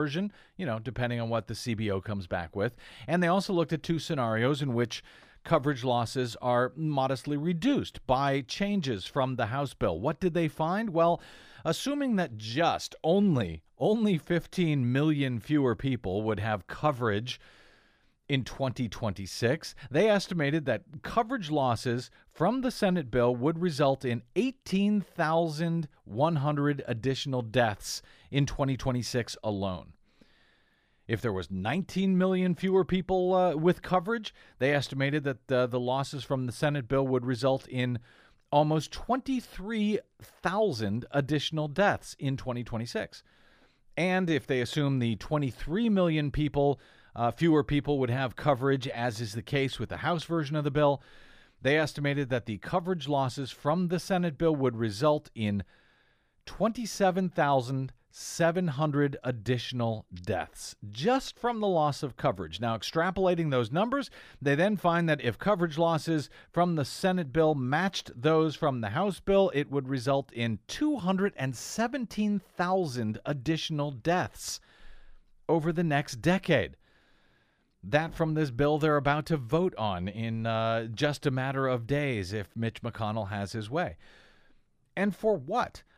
you know, depending on what the CBO comes back with, and they also looked at two scenarios in which coverage losses are modestly reduced by changes from the House bill. What did they find? Well, assuming that just only only 15 million fewer people would have coverage in 2026, they estimated that coverage losses from the Senate bill would result in 18,100 additional deaths in 2026 alone if there was 19 million fewer people uh, with coverage they estimated that uh, the losses from the senate bill would result in almost 23,000 additional deaths in 2026 and if they assume the 23 million people uh, fewer people would have coverage as is the case with the house version of the bill they estimated that the coverage losses from the senate bill would result in 27,000 700 additional deaths just from the loss of coverage. Now, extrapolating those numbers, they then find that if coverage losses from the Senate bill matched those from the House bill, it would result in 217,000 additional deaths over the next decade. That from this bill they're about to vote on in uh, just a matter of days, if Mitch McConnell has his way. And for what?